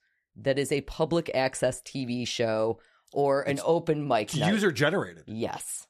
that is a public access tv show or an it's open mic site. user generated yes